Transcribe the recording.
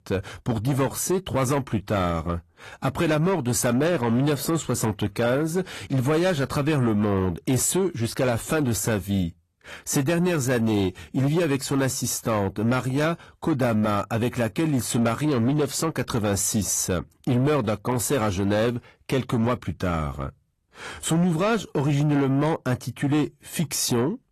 pour divorcer trois ans plus tard. Après la mort de sa mère en 1975, il voyage à travers le monde, et ce jusqu'à la fin de sa vie. Ces dernières années, il vit avec son assistante, Maria Kodama, avec laquelle il se marie en 1986. Il meurt d'un cancer à Genève quelques mois plus tard. Son ouvrage, originellement intitulé Fiction,